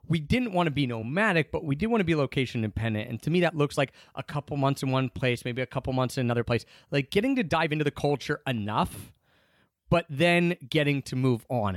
we didn't want to be nomadic but we did want to be location independent and to me that looks like a couple months in one place maybe a couple months in another place like getting to dive into the culture enough but then getting to move on.